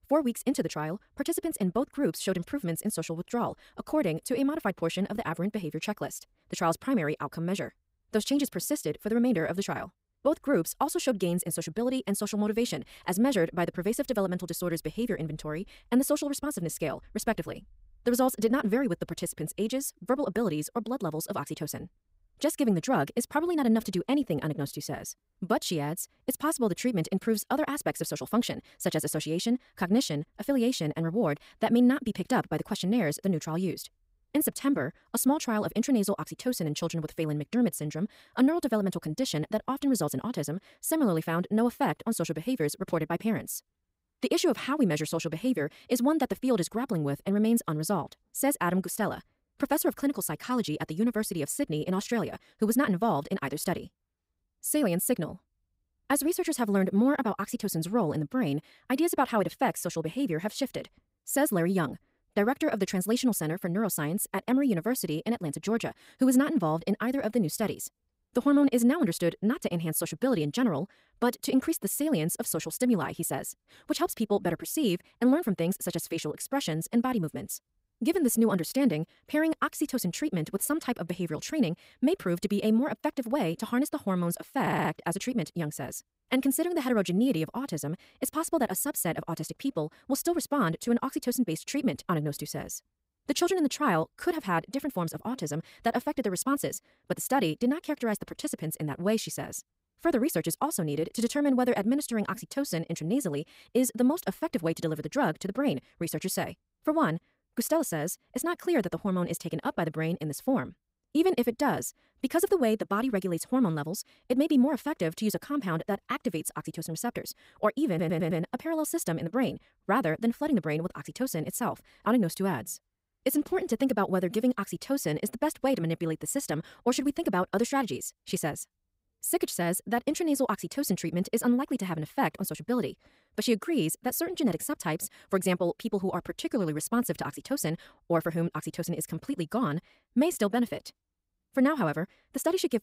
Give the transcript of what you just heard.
four weeks into the trial participants in both groups showed improvements in social withdrawal according to a modified portion of the aberrant behavior checklist the trial's primary outcome measure those changes persisted for the remainder of the trial both groups also showed gains in sociability and social motivation, as measured by the Pervasive Developmental Disorders Behavior Inventory and the Social Responsiveness Scale, respectively. The results did not vary with the participants' ages, verbal abilities, or blood levels of oxytocin. Just giving the drug is probably not enough to do anything, Anagnostu says. But, she adds, it's possible the treatment improves other aspects of social function, such as association, cognition, affiliation, and reward, that may not be picked up by the questionnaires the new trial used. In September, a small trial of intranasal oxytocin in children with Phelan McDermid syndrome, a neurodevelopmental condition that often results in autism, similarly found no effect on social behaviors reported by parents. The issue of how we measure social behavior is one that the field is grappling with and remains unresolved, says Adam Gustella, professor of clinical psychology at the University of Sydney in Australia, who was not involved in either study. Salient Signal. As researchers have learned more about oxytocin's role in the brain, ideas about how it affects social behavior have shifted, says Larry Young. Director of the Translational Center for Neuroscience at Emory University in Atlanta, Georgia, who was not involved in either of the new studies. The hormone is now understood not to enhance sociability in general, but to increase the salience of social stimuli, he says, which helps people better perceive and learn from things such as facial expressions and body movements. Given this new understanding, pairing oxytocin treatment with some type of behavioral training may prove to be a more effective way to harness the hormone's effect as a treatment, Young says. And considering the heterogeneity of autism, it's possible that a subset of autistic people will still respond to an oxytocin based treatment, Anagnostu says. The children in the trial could have had different forms of autism that affected their responses but the study did not characterize the participants in that way she says further research is also needed to determine whether administering oxytocin intranasally is the most effective way to deliver the drug to the brain researchers say for one gustella says it's not clear that the hormone is taken up by the brain in this form even if it does because of the way the body regulates hormone levels it may be more effective to use a compound that activates oxytocin receptors, or even a parallel system in the brain, rather than flooding the brain with oxytocin itself, Audignos2 adds. It's important to think about whether giving oxytocin is the best way to manipulate the system, or should we think about other strategies, she says. Sikich says that intranasal oxytocin treatment is unlikely to have an effect on sociability but she agrees that certain genetic subtypes, for example, people who are particularly responsive to oxytocin or for whom oxytocin is completely gone, may still benefit. For now, however, the study should